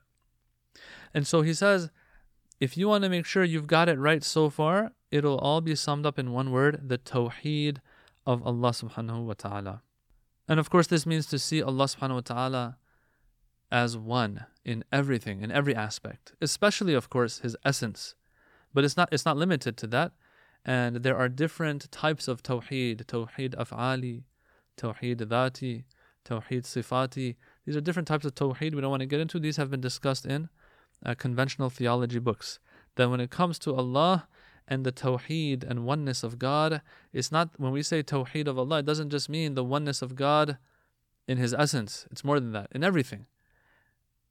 And so he says, if you want to make sure you've got it right so far, it'll all be summed up in one word, the tawheed of Allah subhanahu wa ta'ala. And of course, this means to see Allah subhanahu wa ta'ala as one in everything, in every aspect. Especially, of course, his essence. But it's not it's not limited to that. And there are different types of tawheed, tawheed afali, tawheed dhati, tawhid sifati. These are different types of tawheed we don't want to get into, these have been discussed in. Uh, conventional theology books. Then, when it comes to Allah and the tawheed and oneness of God, it's not when we say tawheed of Allah, it doesn't just mean the oneness of God in His essence, it's more than that. In everything,